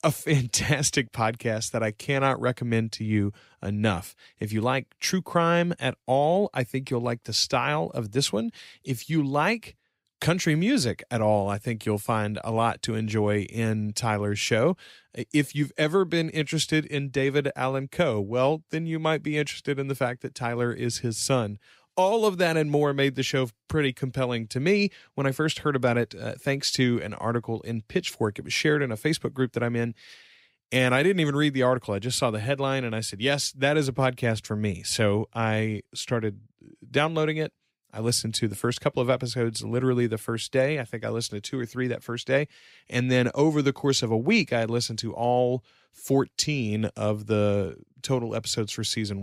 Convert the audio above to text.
a fantastic podcast that I cannot recommend to you enough. If you like true crime at all, I think you'll like the style of this one. If you like country music at all, I think you'll find a lot to enjoy in Tyler's show. If you've ever been interested in David Allen Coe, well, then you might be interested in the fact that Tyler is his son. All of that and more made the show pretty compelling to me when I first heard about it, uh, thanks to an article in Pitchfork. It was shared in a Facebook group that I'm in, and I didn't even read the article. I just saw the headline and I said, Yes, that is a podcast for me. So I started downloading it. I listened to the first couple of episodes literally the first day. I think I listened to two or three that first day. And then over the course of a week, I listened to all 14 of the total episodes for season